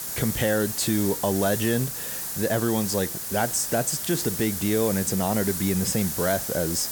compared to a legend that everyone's like that's that's just a big deal and it's an honor to be in the same breath as